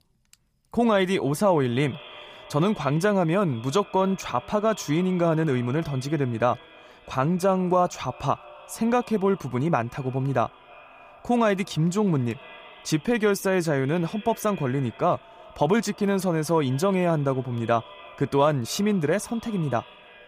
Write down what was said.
콩 아이디 5451님. 저는 광장하면 무조건 좌파가 주인인가 하는 의문을 던지게 됩니다. 광장과 좌파 생각해볼 부분이 많다고 봅니다. 콩 아이디 김종문님. 집회 결사의 자유는 헌법상 권리니까 법을 지키는 선에서 인정해야 한다고 봅니다. 그 또한 시민들의 선택입니다.